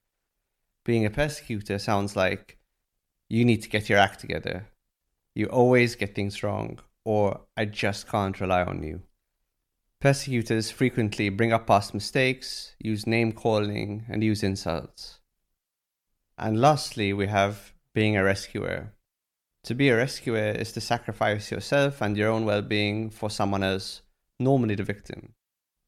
Being a persecutor sounds like you need to get your act together, you always get things wrong, or I just can't rely on you. Persecutors frequently bring up past mistakes, use name calling, and use insults. And lastly, we have being a rescuer. To be a rescuer is to sacrifice yourself and your own well being for someone else, normally the victim.